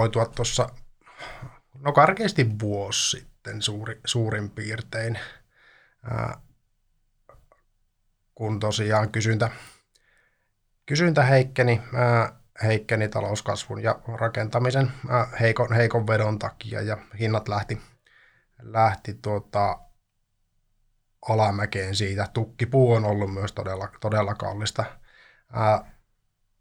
tuossa no karkeasti vuosi sitten suuri, suurin piirtein äh, kun tosiaan kysyntä, kysyntä heikkeni äh, heikkeni talouskasvun ja rakentamisen äh, heikon, heikon vedon takia ja hinnat lähti, lähti tuota Alamäkeen siitä tukkipuu on ollut myös todella, todella kallista, ää,